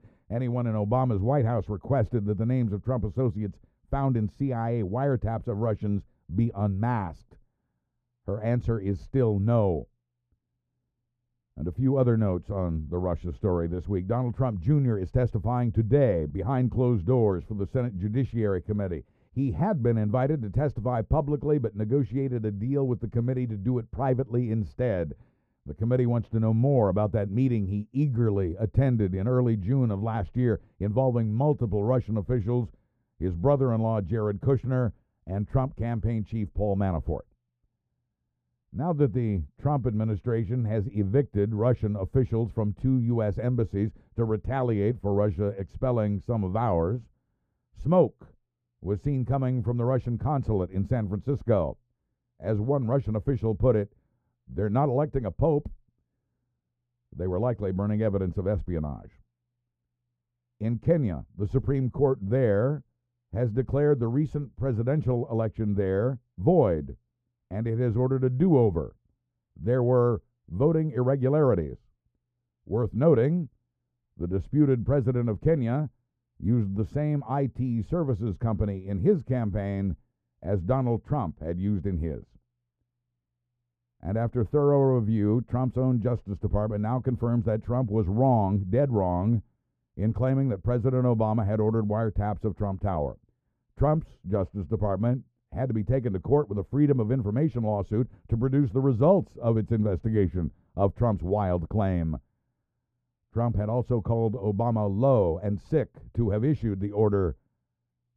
anyone in Obama's White House requested that the names of Trump associates found in CIA wiretaps of Russians be unmasked. Her answer is still no. And a few other notes on the Russia story this week. Donald Trump Jr. is testifying today behind closed doors for the Senate Judiciary Committee. He had been invited to testify publicly, but negotiated a deal with the committee to do it privately instead. The committee wants to know more about that meeting he eagerly attended in early June of last year involving multiple Russian officials, his brother in law, Jared Kushner, and Trump campaign chief Paul Manafort. Now that the Trump administration has evicted Russian officials from two U.S. embassies to retaliate for Russia expelling some of ours, smoke was seen coming from the Russian consulate in San Francisco. As one Russian official put it, they're not electing a pope. They were likely burning evidence of espionage. In Kenya, the Supreme Court there has declared the recent presidential election there void. And it has ordered a do over. There were voting irregularities. Worth noting, the disputed president of Kenya used the same IT services company in his campaign as Donald Trump had used in his. And after thorough review, Trump's own Justice Department now confirms that Trump was wrong, dead wrong, in claiming that President Obama had ordered wiretaps of Trump Tower. Trump's Justice Department. Had to be taken to court with a freedom of information lawsuit to produce the results of its investigation of Trump's wild claim. Trump had also called Obama low and sick to have issued the order